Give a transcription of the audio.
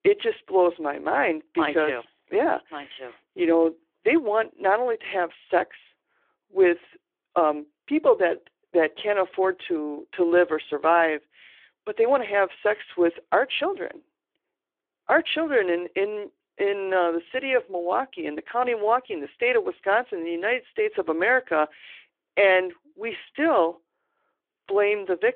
it just blows my mind because mine too. yeah mine too you know they want not only to have sex with um, people that that can't afford to, to live or survive but they want to have sex with our children our children in in in uh, the city of Milwaukee in the county of Milwaukee in the state of Wisconsin in the United States of America and we still blame the